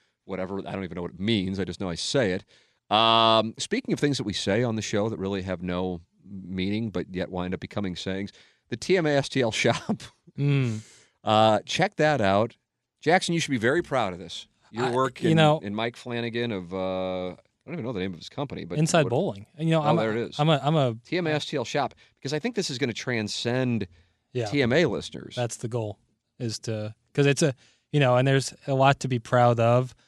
whatever. I don't even know what it means. I just know I say it. Um, speaking of things that we say on the show that really have no meaning but yet wind up becoming sayings, the TMA S T L shop. Mm. uh, check that out. Jackson, you should be very proud of this. Your work I, you in, know- in Mike Flanagan of uh I don't even know the name of his company, but Inside Bowling. It, you know, oh, I'm a, there it is. I'm a, I'm a TMA STL shop because I think this is going to transcend yeah, TMA that's listeners. That's the goal, is to because it's a you know, and there's a lot to be proud of.